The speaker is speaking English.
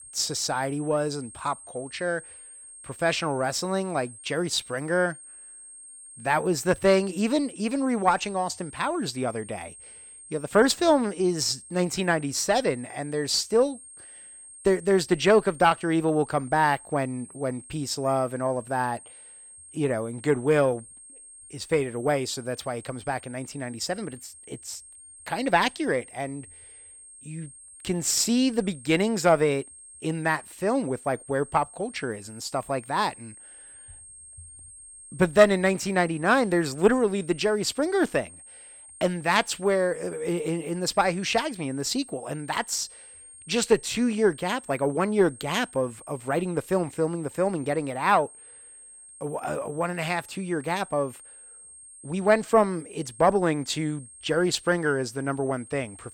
society was and pop culture, professional wrestling like Jerry Springer, that was the thing. Even even rewatching Austin Powers the other day, you know, the first film is nineteen ninety seven, and there's still there, there's the joke of Doctor Evil will come back when when peace, love, and all of that, you know, and goodwill is faded away so that's why he comes back in 1997 but it's it's kind of accurate and you can see the beginnings of it in that film with like where pop culture is and stuff like that and but then in 1999 there's literally the jerry springer thing and that's where in, in the spy who shags me in the sequel and that's just a two-year gap like a one-year gap of of writing the film filming the film and getting it out a one and a half two-year gap of we went from it's bubbling to Jerry Springer is the number one thing.